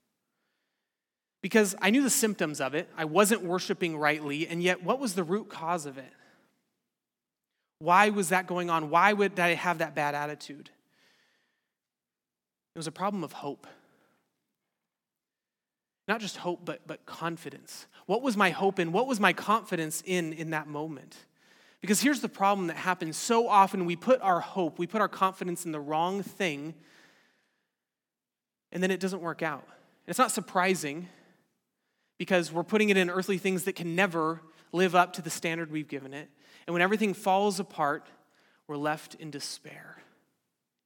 Because I knew the symptoms of it. I wasn't worshiping rightly. And yet, what was the root cause of it? Why was that going on? Why would I have that bad attitude? It was a problem of hope. Not just hope, but, but confidence. What was my hope in? What was my confidence in in that moment? Because here's the problem that happens so often we put our hope, we put our confidence in the wrong thing, and then it doesn't work out. And it's not surprising because we're putting it in earthly things that can never live up to the standard we've given it. And when everything falls apart, we're left in despair,